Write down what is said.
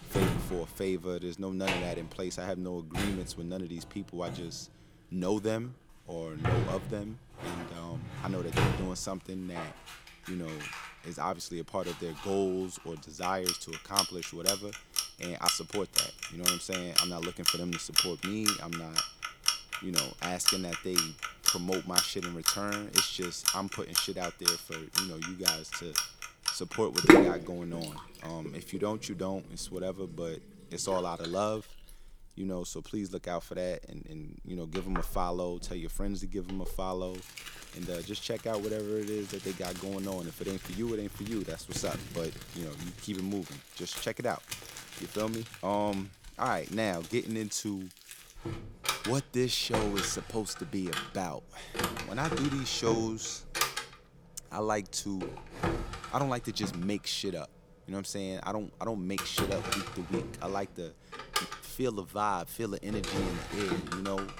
favor for a favor. There's no none of that in place. I have no agreements with none of these people. I just know them or know of them. And um, I know that they're doing something that, you know, is obviously a part of their goals or desires to accomplish whatever. And I support that. You know what I'm saying? I'm not looking for them to support me. I'm not, you know, asking that they promote my shit in return. It's just I'm putting shit out there for, you know, you guys to. Support what they got going on. Um, if you don't, you don't. It's whatever, but it's all out of love, you know. So please look out for that, and, and you know, give them a follow. Tell your friends to give them a follow, and uh, just check out whatever it is that they got going on. If it ain't for you, it ain't for you. That's what's up. But you know, you keep it moving. Just check it out. You feel me? Um. All right. Now getting into what this show is supposed to be about. When I do these shows, I like to. I don't like to just make shit up, you know what I'm saying? I don't, I don't make shit up week to week. I like to feel the vibe, feel the energy in the air, you know.